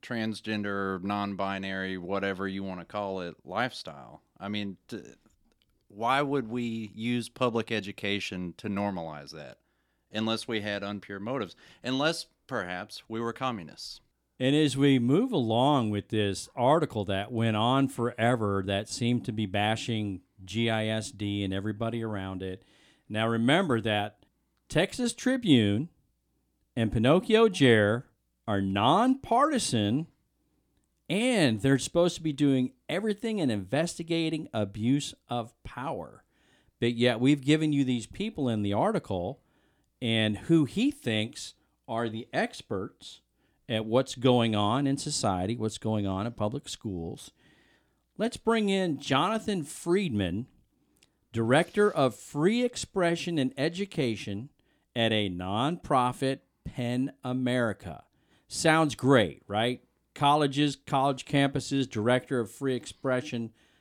Transgender, non binary, whatever you want to call it, lifestyle. I mean, t- why would we use public education to normalize that unless we had unpure motives, unless perhaps we were communists? And as we move along with this article that went on forever that seemed to be bashing GISD and everybody around it. Now, remember that Texas Tribune and Pinocchio Jair are nonpartisan and they're supposed to be doing everything and in investigating abuse of power. but yet we've given you these people in the article and who he thinks are the experts at what's going on in society, what's going on in public schools. let's bring in jonathan friedman, director of free expression and education at a nonprofit, PEN america. Sounds great, right? Colleges, college campuses, director of free expression.